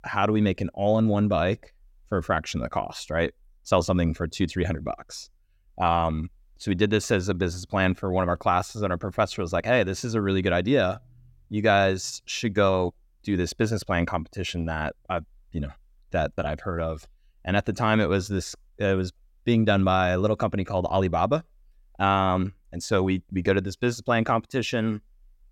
how do we make an all in one bike? for a fraction of the cost, right? Sell something for 2-300 bucks. Um, so we did this as a business plan for one of our classes and our professor was like, "Hey, this is a really good idea. You guys should go do this business plan competition that I, you know, that that I've heard of." And at the time it was this it was being done by a little company called Alibaba. Um, and so we we go to this business plan competition,